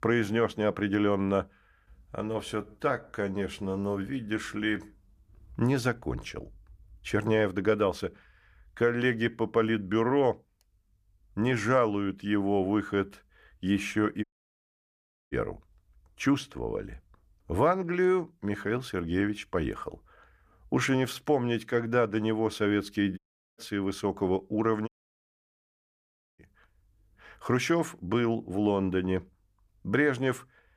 произнес неопределенно – оно все так, конечно, но, видишь ли, не закончил. Черняев догадался. Коллеги по политбюро не жалуют его выход еще и сферу. Чувствовали. В Англию Михаил Сергеевич поехал. Уж и не вспомнить, когда до него советские делегации высокого уровня Великобритании. Хрущев был в Лондоне. Брежнев –